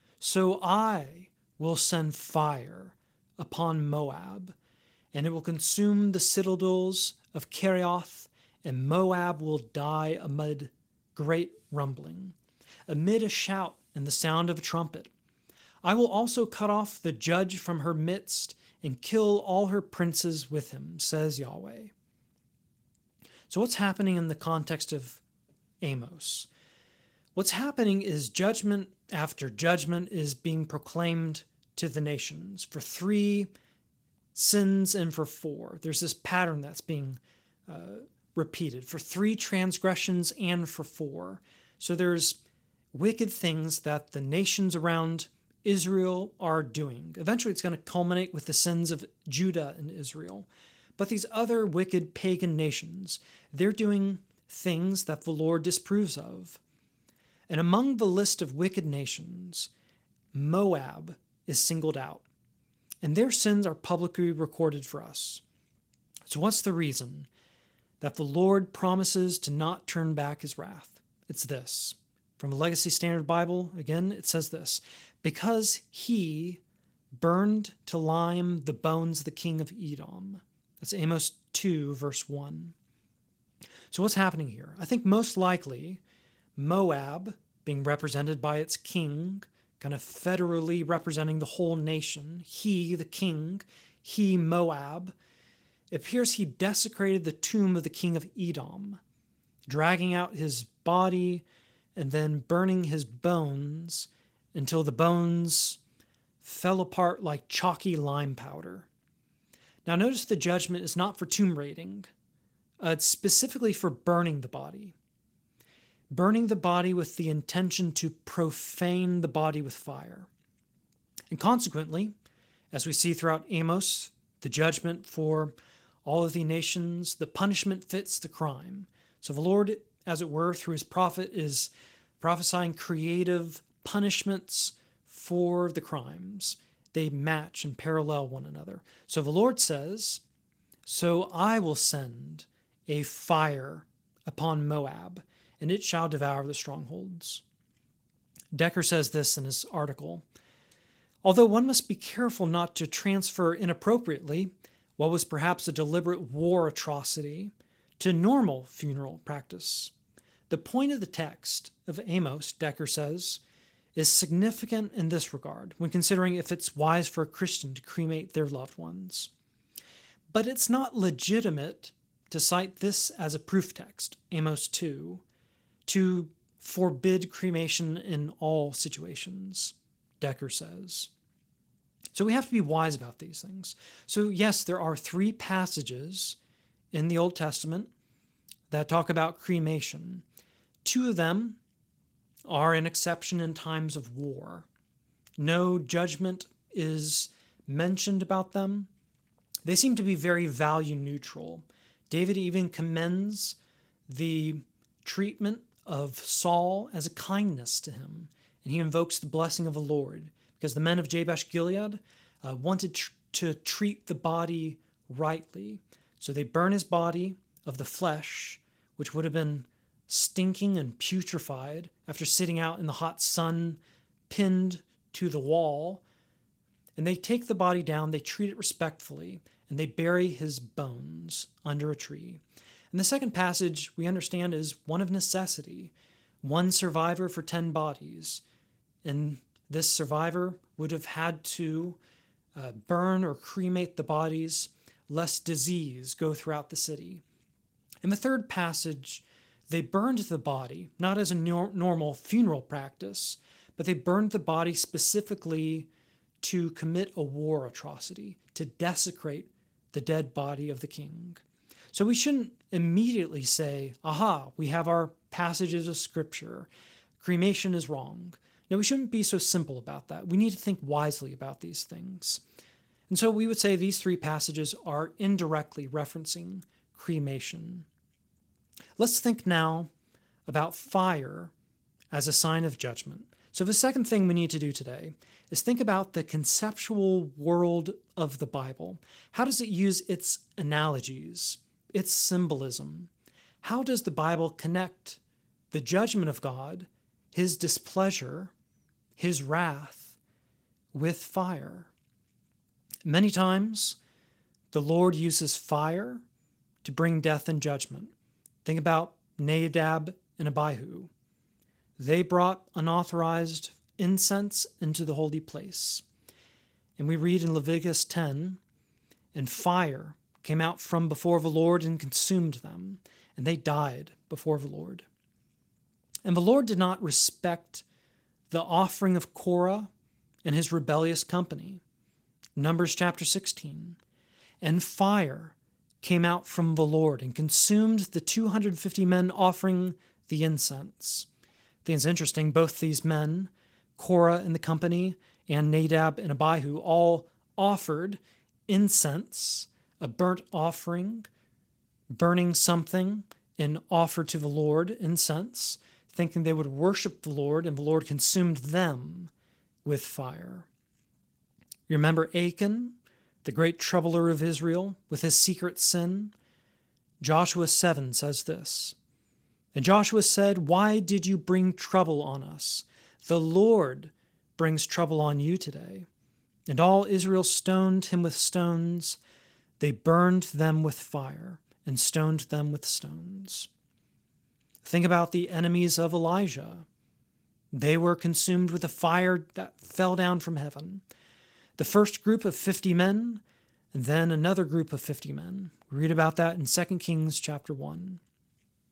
So I will send fire upon Moab, and it will consume the citadels of Kerioth, and Moab will die amid great rumbling, amid a shout and the sound of a trumpet. I will also cut off the judge from her midst and kill all her princes with him, says Yahweh. So, what's happening in the context of Amos? What's happening is judgment after judgment is being proclaimed to the nations for three sins and for four. There's this pattern that's being uh, repeated for three transgressions and for four. So there's wicked things that the nations around Israel are doing. Eventually, it's going to culminate with the sins of Judah and Israel. But these other wicked pagan nations, they're doing things that the Lord disproves of. And among the list of wicked nations, Moab is singled out, and their sins are publicly recorded for us. So, what's the reason that the Lord promises to not turn back his wrath? It's this from a Legacy Standard Bible. Again, it says this because he burned to lime the bones of the king of Edom. That's Amos 2, verse 1. So, what's happening here? I think most likely Moab. Being represented by its king, kind of federally representing the whole nation, he, the king, he, Moab, appears he desecrated the tomb of the king of Edom, dragging out his body and then burning his bones until the bones fell apart like chalky lime powder. Now, notice the judgment is not for tomb raiding, uh, it's specifically for burning the body. Burning the body with the intention to profane the body with fire. And consequently, as we see throughout Amos, the judgment for all of the nations, the punishment fits the crime. So the Lord, as it were, through his prophet, is prophesying creative punishments for the crimes. They match and parallel one another. So the Lord says, So I will send a fire upon Moab. And it shall devour the strongholds. Decker says this in his article. Although one must be careful not to transfer inappropriately what was perhaps a deliberate war atrocity to normal funeral practice, the point of the text of Amos, Decker says, is significant in this regard when considering if it's wise for a Christian to cremate their loved ones. But it's not legitimate to cite this as a proof text, Amos 2. To forbid cremation in all situations, Decker says. So we have to be wise about these things. So, yes, there are three passages in the Old Testament that talk about cremation. Two of them are an exception in times of war. No judgment is mentioned about them. They seem to be very value neutral. David even commends the treatment. Of Saul as a kindness to him. And he invokes the blessing of the Lord because the men of Jabesh Gilead uh, wanted tr- to treat the body rightly. So they burn his body of the flesh, which would have been stinking and putrefied after sitting out in the hot sun pinned to the wall. And they take the body down, they treat it respectfully, and they bury his bones under a tree. In the second passage we understand is one of necessity one survivor for 10 bodies and this survivor would have had to uh, burn or cremate the bodies lest disease go throughout the city in the third passage they burned the body not as a nor- normal funeral practice but they burned the body specifically to commit a war atrocity to desecrate the dead body of the king so, we shouldn't immediately say, aha, we have our passages of scripture. Cremation is wrong. No, we shouldn't be so simple about that. We need to think wisely about these things. And so, we would say these three passages are indirectly referencing cremation. Let's think now about fire as a sign of judgment. So, the second thing we need to do today is think about the conceptual world of the Bible. How does it use its analogies? Its symbolism. How does the Bible connect the judgment of God, His displeasure, His wrath, with fire? Many times, the Lord uses fire to bring death and judgment. Think about Nadab and Abihu. They brought unauthorized incense into the holy place. And we read in Leviticus 10 and fire. Came out from before the Lord and consumed them, and they died before the Lord. And the Lord did not respect the offering of Korah and his rebellious company. Numbers chapter 16. And fire came out from the Lord and consumed the 250 men offering the incense. Things interesting, both these men, Korah and the company, and Nadab and Abihu, all offered incense. A burnt offering, burning something in offer to the Lord, incense, thinking they would worship the Lord, and the Lord consumed them with fire. You remember Achan, the great troubler of Israel, with his secret sin? Joshua 7 says this And Joshua said, Why did you bring trouble on us? The Lord brings trouble on you today. And all Israel stoned him with stones. They burned them with fire and stoned them with stones. Think about the enemies of Elijah. They were consumed with a fire that fell down from heaven. The first group of fifty men, and then another group of fifty men. We read about that in Second Kings chapter one.